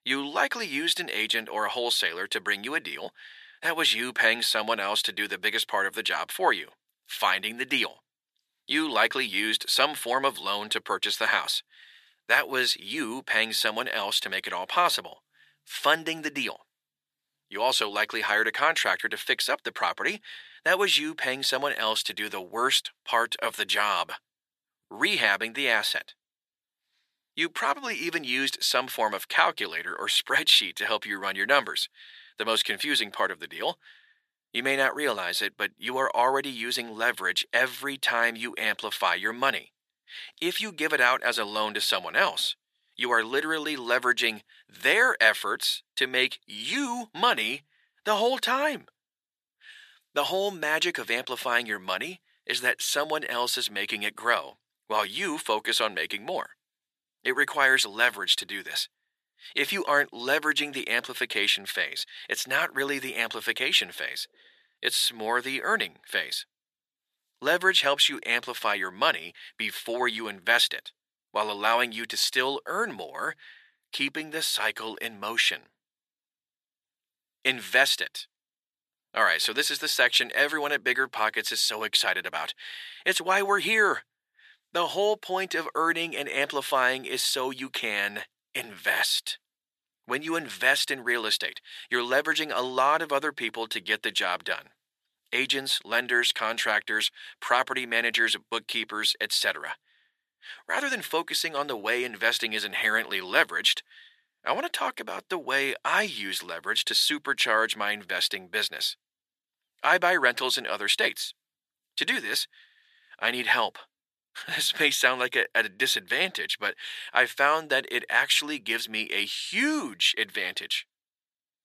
You likely used an agent or a wholesaler to bring you a deal. That was you paying someone else to do the biggest part of the job for you, finding the deal. You likely used some form of loan to purchase the house. That was you paying someone else to make it all possible, funding the deal. You also likely hired a contractor to fix up the property. That was you paying someone else to do the worst part of the job, rehabbing the asset. You probably even used some form of calculator or spreadsheet to help you run your numbers, the most confusing part of the deal. You may not realize it, but you are already using leverage every time you amplify your money. If you give it out as a loan to someone else, you are literally leveraging their efforts to make you money the whole time. The whole magic of amplifying your money is that someone else is making it grow while you focus on making more. It requires leverage to do this. If you aren't leveraging the amplification phase, it's not really the amplification phase, it's more the earning phase. Leverage helps you amplify your money before you invest it, while allowing you to still earn more, keeping the cycle in motion. Invest it. All right, so this is the section everyone at Bigger Pockets is so excited about. It's why we're here. The whole point of earning and amplifying is so you can invest. When you invest in real estate, you're leveraging a lot of other people to get the job done. Agents, lenders, contractors, property managers, bookkeepers, etc. Rather than focusing on the way investing is inherently leveraged, I want to talk about the way I use leverage to supercharge my investing business. I buy rentals in other states. To do this, I need help. This may sound like a, a disadvantage, but I found that it actually gives me a huge advantage.